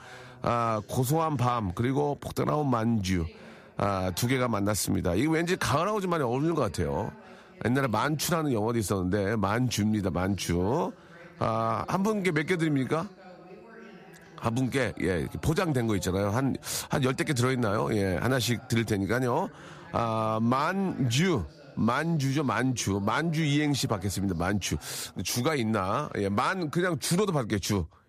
아 고소한 밤 그리고 폭등 나온 만주 아두 개가 만났습니다 이거 왠지 가을하고 지 많이 어울리는 것 같아요 옛날에 만추라는 영어도 있었는데 만주입니다 만추 아한 분께 몇개 드립니까? 한 분께 예 이렇게 포장된 거 있잖아요 한한 열댓 개 들어있나요? 예 하나씩 드릴 테니까요. 아 만주 만주죠 만주 만주 이행 시 받겠습니다. 만주 근데 주가 있나? 예만 그냥 주로도 받게